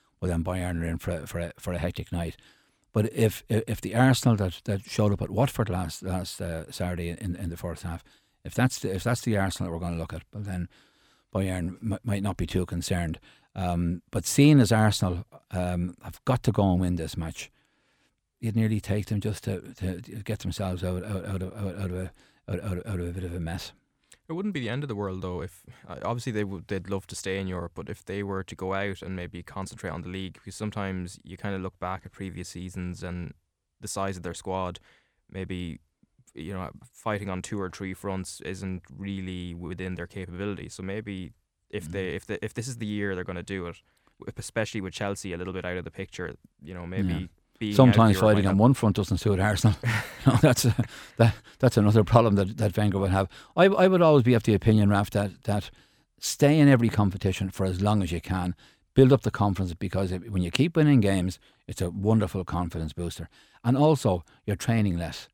well then Bayern are in for a, for, a, for a hectic night. But if if the Arsenal that, that showed up at Watford last last uh, Saturday in in the fourth half, if that's the, if that's the Arsenal that we're going to look at, well then Bayern m- might not be too concerned. Um, but seeing as Arsenal, um, have got to go and win this match. It would nearly take them just to, to get themselves out out, out, of, out, of, out, of a, out of out of a bit of a mess it wouldn't be the end of the world though if uh, obviously they would they'd love to stay in Europe but if they were to go out and maybe concentrate on the league because sometimes you kind of look back at previous seasons and the size of their squad maybe you know fighting on two or three fronts isn't really within their capability so maybe if mm-hmm. they if they, if this is the year they're going to do it especially with Chelsea a little bit out of the picture you know maybe yeah. Sometimes fighting mind. on one front doesn't suit Arsenal. no, that's, a, that, that's another problem that Wenger that would have. I, I would always be of the opinion, Raph, that that stay in every competition for as long as you can. Build up the confidence because if, when you keep winning games, it's a wonderful confidence booster. And also, you're training less.